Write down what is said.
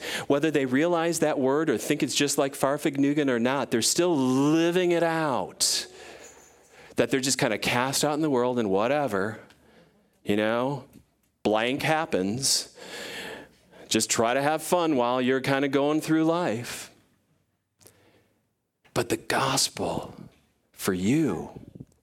whether they realize that word or think it's just like Farfignugan or not, they're still living it out that they're just kind of cast out in the world and whatever, you know, blank happens. Just try to have fun while you're kind of going through life. But the gospel for you